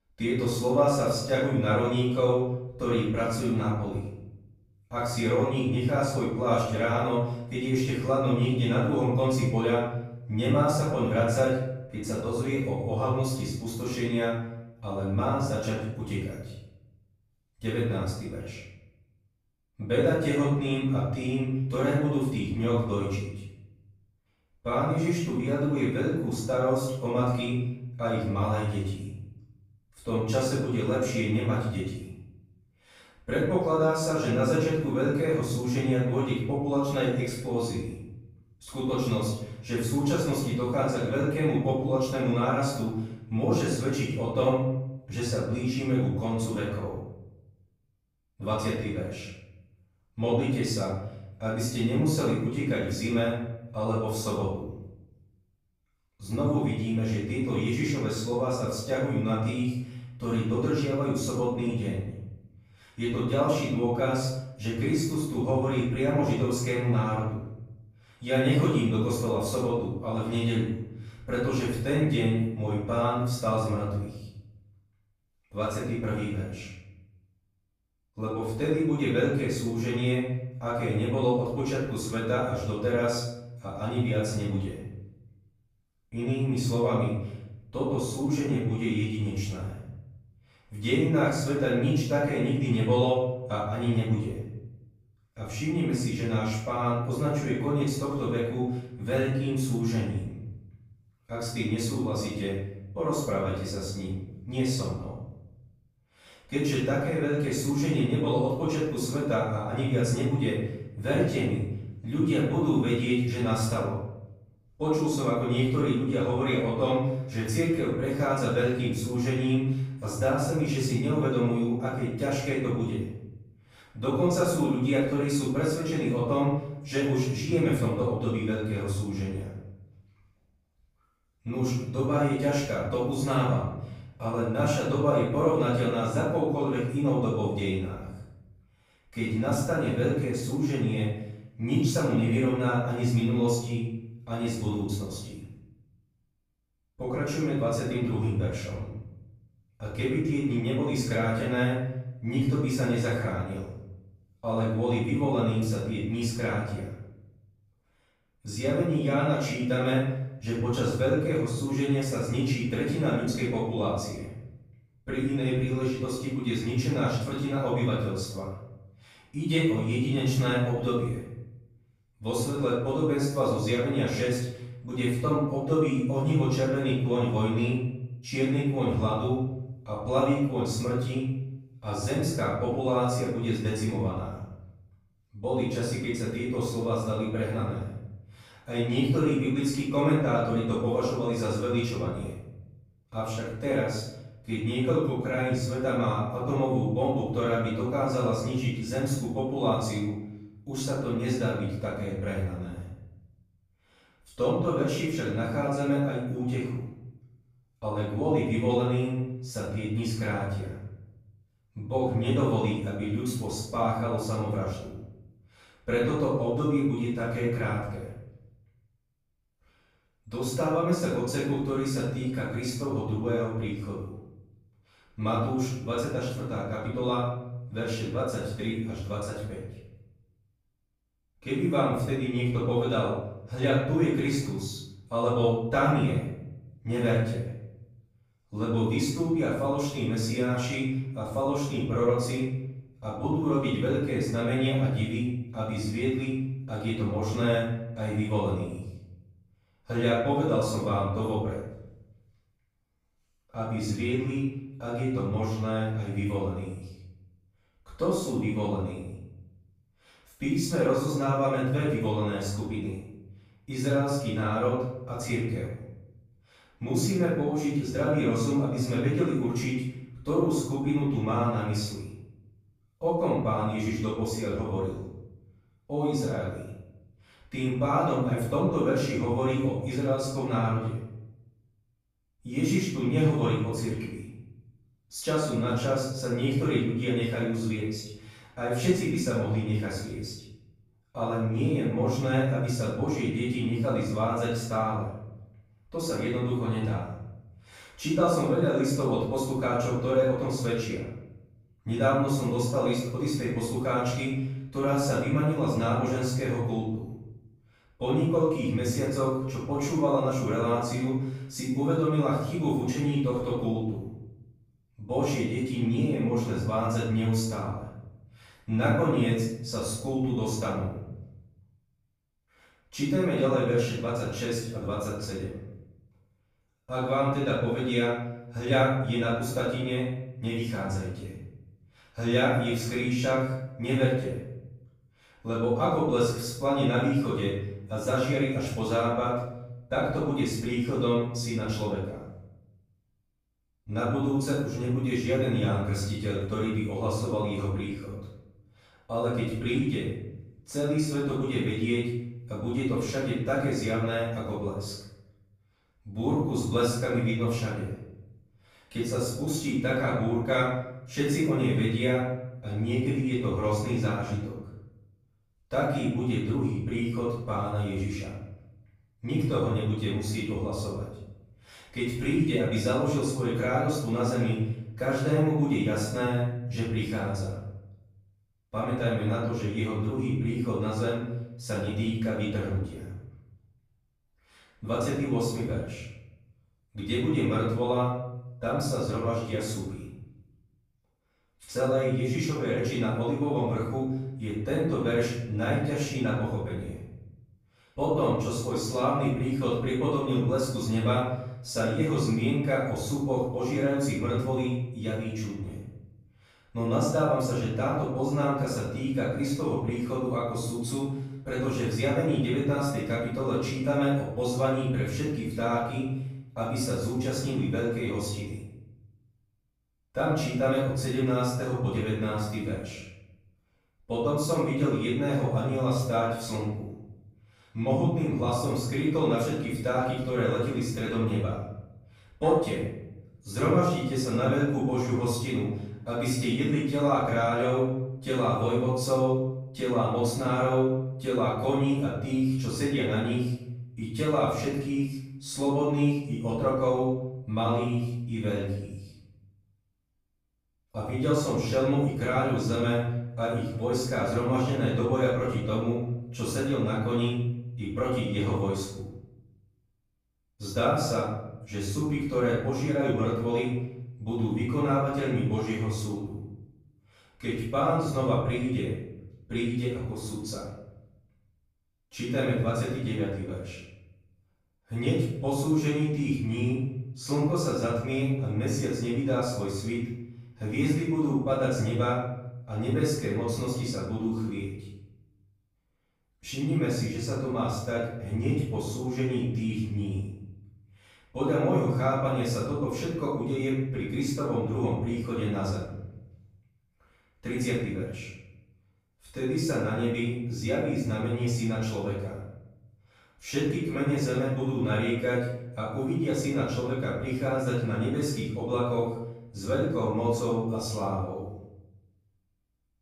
Tieto slova sa vzťahujú na rolníkov, ktorí pracujú na poli. Ak si rolník nechá svoj plášť ráno, keď je ešte chladno niekde na druhom konci poľa, nemá sa poň vracať, keď sa dozvie o ohavnosti spustošenia, ale má začať utekať. 19. verš Beda tehotným a tým, ktoré budú v tých dňoch dojčiť. Pán Ježiš tu vyjadruje veľkú starosť o matky a ich malé deti. V tom čase bude lepšie nemať deti. Predpokladá sa, že na začiatku Veľkého súženia dôjde k populačnej explózii. Skutočnosť, že v súčasnosti dochádza k veľkému populačnému nárastu, môže svedčiť o tom, že sa blížime ku koncu vekov. 20. verš Modlite sa, aby ste nemuseli utekať v zime alebo v sobotu znovu vidíme, že tieto Ježišové slova sa vzťahujú na tých, ktorí dodržiavajú sobotný deň. Je to ďalší dôkaz, že Kristus tu hovorí priamo židovskému národu. Ja nechodím do kostola v sobotu, ale v nedeľu, pretože v ten deň môj pán vstal z mŕtvych. 21. verš Lebo vtedy bude veľké súženie, aké nebolo od počiatku sveta až doteraz a ani viac nebude. Inými slovami, toto súženie bude jedinečné. V dejinách sveta nič také nikdy nebolo a ani nebude. A všimnime si, že náš pán označuje koniec tohto veku veľkým súžením. Ak s tým nesúhlasíte, porozprávajte sa s ním, nie so mnou. Keďže také veľké súženie nebolo od počiatku sveta a ani viac nebude, verte mi, ľudia budú vedieť, že nastalo. Počul som, ako niektorí ľudia hovoria o tom, že cirkev prechádza veľkým súžením a zdá sa mi, že si neuvedomujú, aké ťažké to bude. Dokonca sú ľudia, ktorí sú presvedčení o tom, že už žijeme v tomto období veľkého súženia. Nuž, doba je ťažká, to uznávam, ale naša doba je porovnateľná s akoukoľvek inou dobou v dejinách. Keď nastane veľké súženie, nič sa mu nevyrovná ani z minulosti ani z budúcnosti. Pokračujeme 22. veršom. A keby tie dni neboli skrátené, nikto by sa nezachránil. Ale kvôli vyvoleným sa tie dni skrátia. V zjavení Jána čítame, že počas veľkého súženia sa zničí tretina ľudskej populácie. Pri inej príležitosti bude zničená štvrtina obyvateľstva. Ide o jedinečné obdobie – vo svetle podobenstva zo zjavenia 6 bude v tom období ohnivo červený kôň vojny, čierny kôň hladu a plavý kôň smrti a zemská populácia bude zdecimovaná. Boli časy, keď sa tieto slova zdali prehnané. Aj niektorí biblickí komentátori to považovali za zveličovanie. Avšak teraz, keď niekoľko krajín sveta má atomovú bombu, ktorá by dokázala zničiť zemskú populáciu, už sa to nezdá byť také prehnané. V tomto verši však nachádzame aj útechu. Ale kvôli vyvoleným sa tie dni skrátia. Boh nedovolí, aby ľudstvo spáchalo samovraždu. Preto to obdobie bude také krátke. Dostávame sa k oceku, ktorý sa týka Kristovho druhého príchodu. Matúš, 24. kapitola, verše 23 až 25. Keby vám vtedy niekto povedal, hľa, tu je Kristus, alebo tam je, neverte. Lebo vystúpia falošní mesiáši a falošní proroci a budú robiť veľké znamenia a divy, aby zviedli, ak je to možné, aj vyvolených. Hľa, povedal som vám to vopred. Aby zviedli, ak je to možné, aj vyvolených. Kto sú vyvolení? V písme rozoznávame dve vyvolené skupiny. Izraelský národ a církev. Musíme použiť zdravý rozum, aby sme vedeli určiť, ktorú skupinu tu má na mysli. O kom pán Ježiš doposiel hovoril? O Izraeli. Tým pádom aj v tomto verši hovorí o izraelskom národe. Ježiš tu nehovorí o cirkvi. Z času na čas sa niektorí ľudia nechajú zviesť. Aj všetci by sa mohli nechať zviesť. Ale nie je možné, aby sa božie deti nechali zvádzať stále. To sa jednoducho nedá. Čítal som veľa listov od poslucháčov, ktoré o tom svedčia. Nedávno som dostal list od istej poslucháčky, ktorá sa vymanila z náboženského kultu. Po niekoľkých mesiacoch, čo počúvala našu reláciu, si uvedomila chybu v učení tohto kultu. Božie deti nie je možné zvádzať neustále. Nakoniec sa z kultu dostanú. Čítajme ďalej verše 26 a 27. Ak vám teda povedia, hľa je na pustatine, nevychádzajte. Hľa je v skrýšach, neverte. Lebo ako blesk v na východe a zažiari až po západ, tak to bude s príchodom syna človeka. Na budúce už nebude žiaden Ján Krstiteľ, ktorý by ohlasoval jeho príchod. Ale keď príde, celý svet to bude vedieť a bude to všade také zjavné ako blesk. Búrku s bleskami vidno všade. Keď sa spustí taká búrka, všetci o nej vedia a niekedy je to hrozný zážitok. Taký bude druhý príchod Pána Ježiša. Nikto ho nebude musieť ohlasovať. Keď príde, aby založil svoje kráľovstvo na zemi, každému bude jasné, že prichádza. Pamätajme na to, že jeho druhý príchod na zem sa netýka vytrhnutia. 28. verš. Kde bude mrtvola, tam sa zhromaždia súpy. V celej Ježišovej reči na olivovom vrchu je tento verš najťažší na pochopenie. Potom, čo svoj slávny príchod pripodobnil blesku z neba, sa jeho zmienka o súpoch požierajúcich mŕtvolí javí čudne. No nastávam sa, že táto poznámka sa týka Kristovho príchodu ako sudcu, pretože v zjavení 19. kapitole čítame o pozvaní pre všetky vtáky, aby sa zúčastnili veľkej hostiny. Tam čítame od 17. po 19. verš. Potom som videl jedného aniela stáť v slnku, mohutným hlasom skríkol na všetky vtáky, ktoré leteli stredom neba. Poďte, zromaždíte sa na veľkú Božiu hostinu, aby ste jedli telá kráľov, telá vojvodcov, telá mocnárov, telá koní a tých, čo sedia na nich, i telá všetkých, slobodných i otrokov, malých i veľkých. A videl som šelmu i kráľov zeme a ich vojská zromaždené do boja proti tomu, čo sedel na koni, i proti jeho vojsku. Zdá sa, že supy, ktoré požierajú mŕtvoly, budú vykonávateľmi Božieho súdu. Keď Pán znova príde, príde ako sudca. Čítame 29. verš. Hneď po súžení tých dní slnko sa zatmie a mesiac nevydá svoj svit, hviezdy budú padať z neba a nebeské mocnosti sa budú chvieť. Všimnime si, že sa to má stať hneď po súžení tých dní. Podľa môjho chápania sa toto všetko udeje pri Kristovom druhom príchode na zem. 30. verš. Vtedy sa na nebi zjaví znamenie Syna človeka. Všetky kmene zeme budú nariekať a uvidia Syna človeka prichádzať na nebeských oblakoch s veľkou mocou a slávou